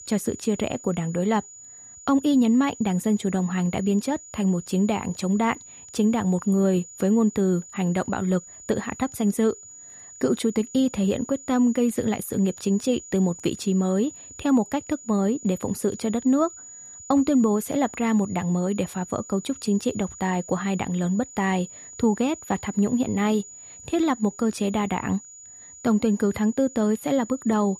cho sự chia rẽ của đảng đối lập. Ông Y nhấn mạnh đảng dân chủ đồng hành đã biến chất thành một chính đảng chống đạn, chính đảng một người với ngôn từ hành động bạo lực, tự hạ thấp danh dự cựu chủ tịch Y thể hiện quyết tâm gây dựng lại sự nghiệp chính trị từ một vị trí mới, theo một cách thức mới để phụng sự cho đất nước. Ông tuyên bố sẽ lập ra một đảng mới để phá vỡ cấu trúc chính trị độc tài của hai đảng lớn bất tài, thù ghét và tham nhũng hiện nay, thiết lập một cơ chế đa đảng. Tổng tuyển cử tháng 4 tới sẽ là bước đầu,